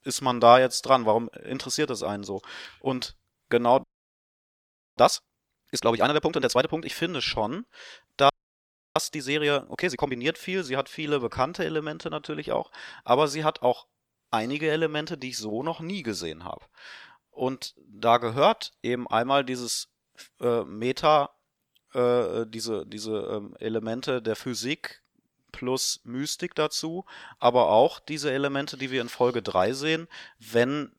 ist man da jetzt dran? Warum interessiert es einen so? Und genau das ist, glaube ich, einer der Punkte. Und der zweite Punkt, ich finde schon dass die Serie, okay, sie kombiniert viel, sie hat viele bekannte Elemente natürlich auch, aber sie hat auch einige Elemente, die ich so noch nie gesehen habe. Und da gehört eben einmal dieses äh, Meta, äh, diese, diese äh, Elemente der Physik plus Mystik dazu, aber auch diese Elemente, die wir in Folge 3 sehen, wenn